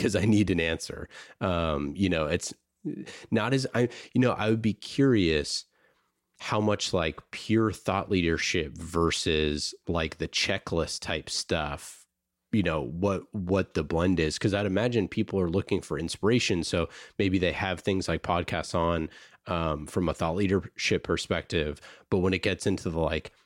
i need an answer um you know it's not as i you know i would be curious how much like pure thought leadership versus like the checklist type stuff you know what what the blend is because I'd imagine people are looking for inspiration so maybe they have things like podcasts on um, from a thought leadership perspective but when it gets into the like